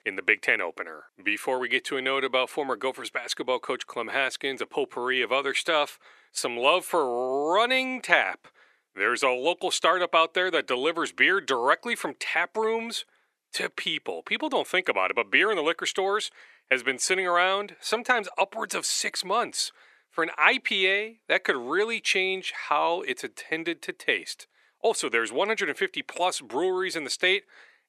in the Big Ten opener. Before we get to a note about former Gophers basketball coach Clem Haskins, a potpourri of other stuff, some love for running tap. There's a local startup out there that delivers beer directly from tap rooms to people. People don't think about it, but beer in the liquor stores has been sitting around sometimes upwards of six months. For an IPA, that could really change how it's intended to taste. Also, there's 150 plus breweries in the state,